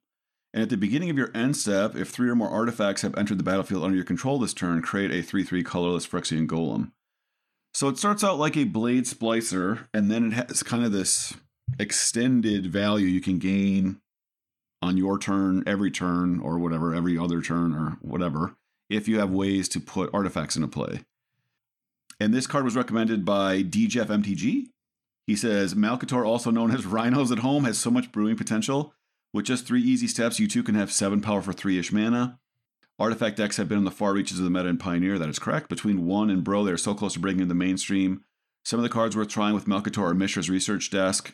And at the beginning of your end step, if three or more artifacts have entered the battlefield under your control this turn, create a 3 3 colorless Phyrexian Golem. So it starts out like a blade splicer, and then it has kind of this extended value you can gain on your turn, every turn, or whatever, every other turn, or whatever, if you have ways to put artifacts into play. And this card was recommended by DGF MTG. He says Malkator, also known as Rhinos at home, has so much brewing potential. With just three easy steps, you two can have seven power for three-ish mana. Artifact decks have been in the far reaches of the meta and pioneer, that is correct. Between one and bro, they are so close to bringing in the mainstream. Some of the cards worth trying with Malkator are Mishra's Research Desk,